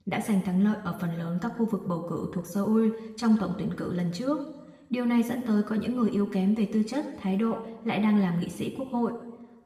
đã giành thắng lợi ở phần lớn các khu vực bầu cử thuộc Seoul trong tổng tuyển cử lần trước. Điều này dẫn tới có những người yếu kém về tư chất, thái độ lại đang làm nghị sĩ quốc hội.